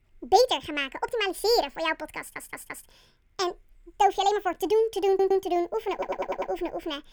beter gaan maken. Optimaliseren voor jouw podcast. En dat hoef je alleen maar voor te doen, te doen, te doen. Oefenen, oefenen, oefenen.